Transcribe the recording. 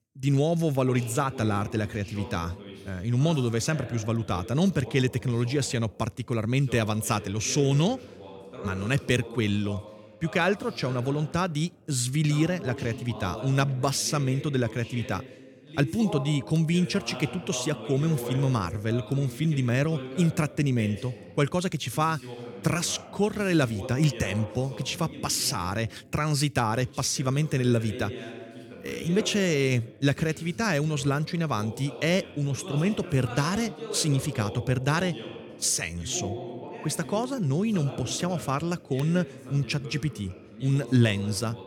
di nuovo valorizzata l'arte e la creatività, eh, in un mondo dove è sempre più svalutata, non perché le tecnologie siano particolarmente avanzate, lo sono, ma non è per quello. Più che altro c'è una volontà di svilire la creatività, un abbassamento della creatività, al punto di convincerci che tutto sia come un film Marvel, come un film di mero intrattenimento, qualcosa che ci fa... Trascorrere la vita, il tempo che ci fa passare, transitare passivamente nella vita. E invece la creatività è uno slancio in avanti, è uno strumento per dare significato, per dare senso. Questa cosa noi non possiamo farla con un chat GPT, un Lenza,